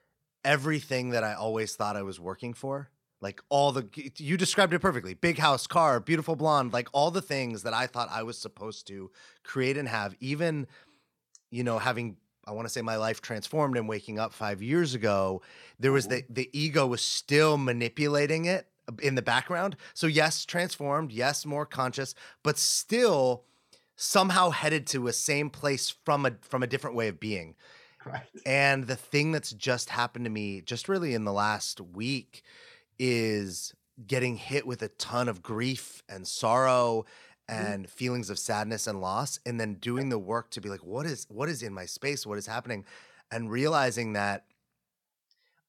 everything that i always thought i was working for like all the you described it perfectly big house car beautiful blonde like all the things that i thought i was supposed to create and have even you know having i want to say my life transformed and waking up five years ago there was the the ego was still manipulating it in the background so yes transformed yes more conscious but still somehow headed to a same place from a from a different way of being right. and the thing that's just happened to me just really in the last week is getting hit with a ton of grief and sorrow Mm-hmm. and feelings of sadness and loss and then doing the work to be like what is what is in my space what is happening and realizing that